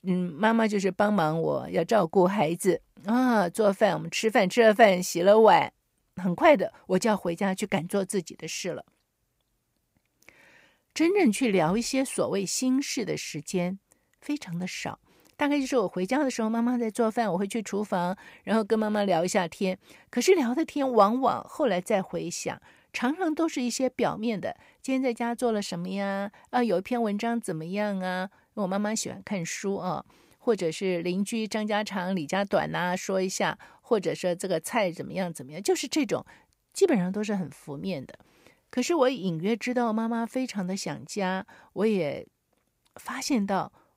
嗯，妈妈就是帮忙，我要照顾孩子啊，做饭，我们吃饭，吃了饭，洗了碗，很快的，我就要回家去干做自己的事了。真正去聊一些所谓心事的时间非常的少，大概就是我回家的时候，妈妈在做饭，我会去厨房，然后跟妈妈聊一下天。可是聊的天，往往后来再回想，常常都是一些表面的。今天在家做了什么呀？啊，有一篇文章怎么样啊？我妈妈喜欢看书啊，或者是邻居张家长李家短呐、啊，说一下，或者说这个菜怎么样怎么样，就是这种，基本上都是很负面的。可是我隐约知道妈妈非常的想家，我也发现到